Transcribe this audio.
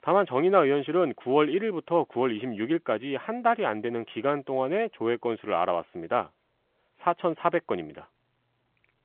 다만 정의나 의원실은 9월 1일부터 9월 26일까지 한 달이 안 되는 기간 동안의 조회 건수를 알아왔습니다. 4,400건입니다.